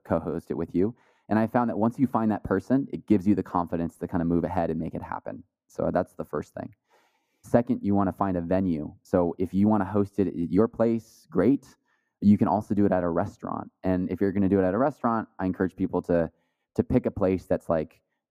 co-host it with you. And I found that once you find that person, it gives you the confidence to kind of move ahead and make it happen. So that's the first thing second you want to find a venue so if you want to host it at your place great you can also do it at a restaurant and if you're going to do it at a restaurant i encourage people to, to pick a place that's like